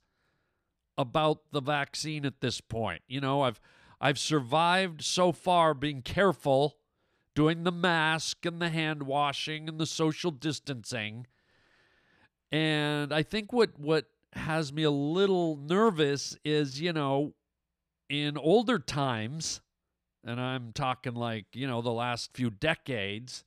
about the vaccine at this point. You know, I've I've survived so far being careful, doing the mask and the hand washing and the social distancing. And I think what what has me a little nervous is you know in older times and i'm talking like you know the last few decades